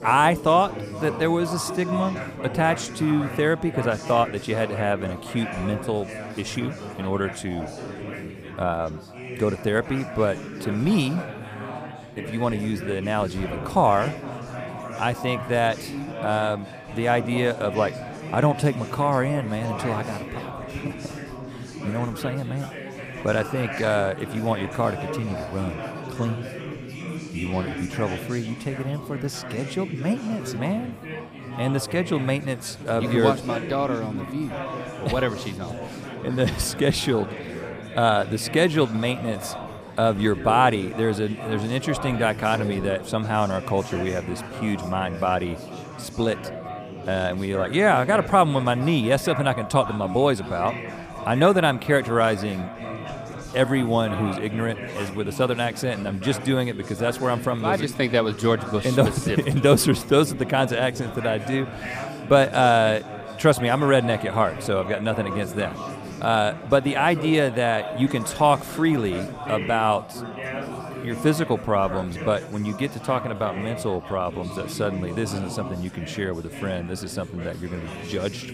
I thought that there was a stigma attached to therapy because I thought that you had to have an acute mental issue in order to um, go to therapy. But to me, if you want to use the analogy of a car, I think that um, the idea of like, I don't take my car in, man, until I got a problem. you know what I'm saying, man? But I think uh, if you want your car to continue to run clean, you want it to be trouble free. You take it in for the scheduled maintenance, man, and the scheduled maintenance of You can your... watch my daughter on the View or whatever she's on, and the scheduled, uh, the scheduled maintenance of your body. There's an, there's an interesting dichotomy that somehow in our culture we have this huge mind body split, uh, and we're like, yeah, I got a problem with my knee. That's something I can talk to my boys about. I know that I'm characterizing everyone who's ignorant as with a southern accent and i'm just doing it because that's where i'm from well, i just are, think that was george bush and, those, and those, are, those are the kinds of accents that i do but uh, trust me i'm a redneck at heart so i've got nothing against that uh, but the idea that you can talk freely about your physical problems but when you get to talking about mental problems that suddenly this isn't something you can share with a friend this is something that you're going to be judged